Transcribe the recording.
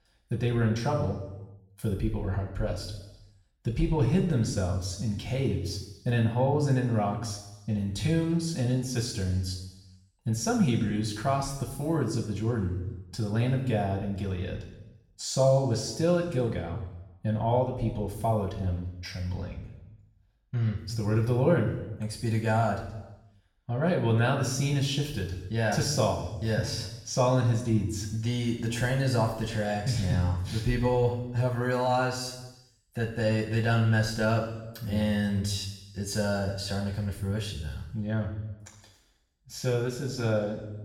that they were in trouble, for the people were hard pressed, the people hid themselves in caves and in holes and in rocks and in tombs and in cisterns. And some Hebrews crossed the fords of the Jordan to the land of Gad and Gilead. Saul was still at Gilgal and all the people followed him trembling. Mm. It's the word of the Lord. Thanks be to God. All right. Well now the scene has shifted. Yeah. To Saul. Yes. Saul and his deeds. The the train is off the tracks now. the people have realized that they they done messed up yeah. and it's uh starting to come to fruition now. Yeah. So this is uh,